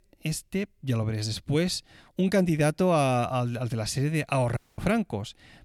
Este, ya lo veréis después, un candidato a, a, al de la serie de Ahorrando Francos.